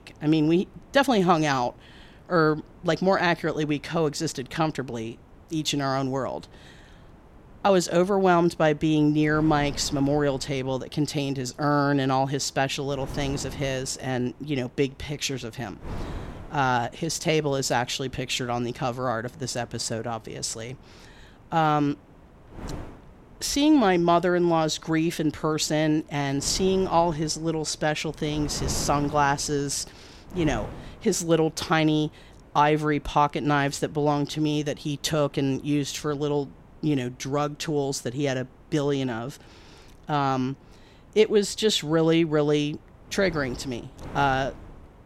I mean, we definitely hung out or like more accurately, we coexisted comfortably each in our own world. I was overwhelmed by being near Mike's memorial table that contained his urn and all his special little things of his, and, you know, big pictures of him. Uh, his table is actually pictured on the cover art of this episode, obviously. Um, seeing my mother in law's grief in person and seeing all his little special things his sunglasses, you know, his little tiny ivory pocket knives that belonged to me that he took and used for little. You know, drug tools that he had a billion of. Um, it was just really, really triggering to me.